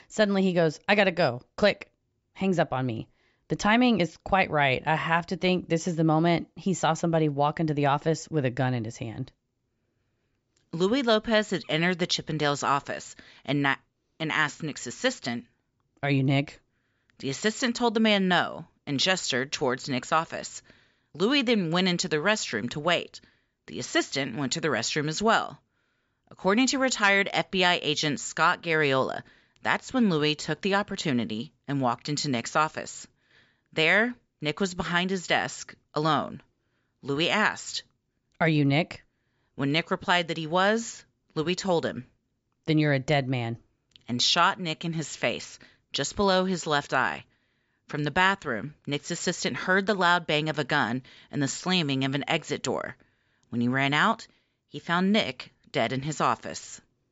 suddenly he goes i gotta go click hangs up on me the timing is quite right i have to think this is the moment he saw somebody walk into the office with a gun in his hand louis lopez had entered the chippendales office and not. And asked Nick's assistant, Are you Nick? The assistant told the man no and gestured towards Nick's office. Louis then went into the restroom to wait. The assistant went to the restroom as well. According to retired FBI agent Scott Gariola, that's when Louis took the opportunity and walked into Nick's office. There, Nick was behind his desk, alone. Louis asked, Are you Nick? When Nick replied that he was, Louis told him, Then you're a dead man. And shot Nick in his face, just below his left eye. From the bathroom, Nick's assistant heard the loud bang of a gun and the slamming of an exit door. When he ran out, he found Nick dead in his office.